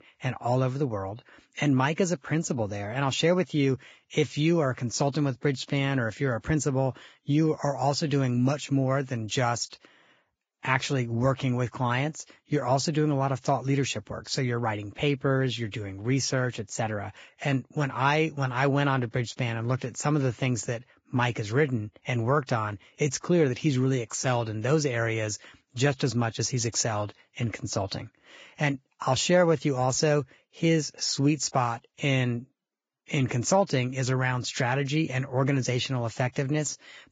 and all over the world. And Mike is a principal there. And I'll share with you if you are a consultant with BridgeSpan or if you're a principal, you are also doing much more than just actually working with clients. You're also doing a lot of thought leadership work. So you're writing papers, you're doing research, et cetera. And when I when I went on to BridgeSpan and looked at some of the things that Mike has written and worked on, it's clear that he's really excelled in those areas just as much as he's excelled in consulting. And I'll share with you also his sweet spot in, in consulting is around strategy and organizational effectiveness,